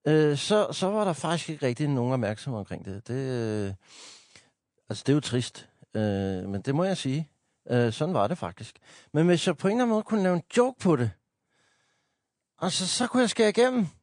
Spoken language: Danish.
så, så var der faktisk ikke rigtig nogen opmærksom omkring det. det øh, altså det er jo trist, øh, men det må jeg sige. Øh, sådan var det faktisk. Men hvis jeg på en eller anden måde kunne lave en joke på det, altså, så kunne jeg skære igennem. Mm.